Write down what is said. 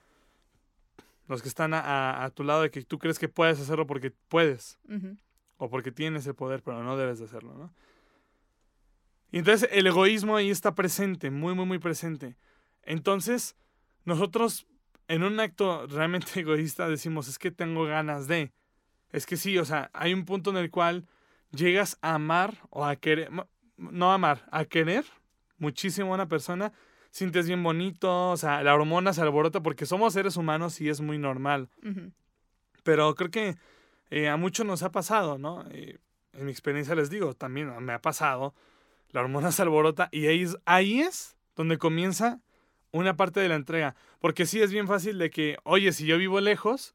los que están a, a, a tu lado, de que tú crees que puedes hacerlo porque puedes. Uh-huh. O porque tienes el poder, pero no debes de hacerlo, ¿no? Y entonces el egoísmo ahí está presente, muy, muy, muy presente. Entonces, nosotros en un acto realmente egoísta decimos, es que tengo ganas de, es que sí, o sea, hay un punto en el cual llegas a amar o a querer, no amar, a querer muchísimo a una persona, sientes bien bonito, o sea, la hormona se alborota porque somos seres humanos y es muy normal. Uh-huh. Pero creo que eh, a muchos nos ha pasado, ¿no? Y en mi experiencia les digo, también me ha pasado. La hormona salborota. Y ahí es, ahí es donde comienza una parte de la entrega. Porque sí es bien fácil de que, oye, si yo vivo lejos,